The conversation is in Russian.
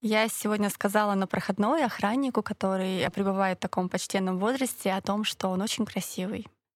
я сегодня сказала на проходной охраннику, который пребывает в таком почтенном возрасте, о том, что он очень красивый.